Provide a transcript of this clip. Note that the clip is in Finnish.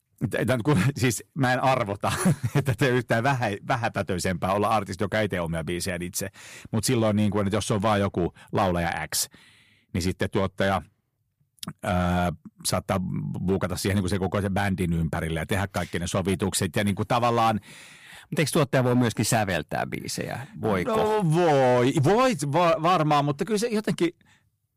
siis mä en arvota, että te yhtään vähäpätöisempää olla artisti, joka ei tee omia biisejä itse. Mutta silloin, että jos on vain joku laulaja X, niin sitten tuottaja saattaa buukata siihen kuin se koko bändin ympärille ja tehdä kaikki ne sovitukset. Ja niin kuin tavallaan, Eikö tuottaja voi myöskin säveltää biisejä? Voiko? No voi, voi varmaan, mutta kyllä se jotenkin